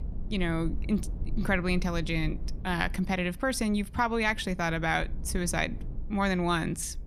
you know, in, incredibly intelligent, uh, competitive person, you've probably actually thought about suicide more than once.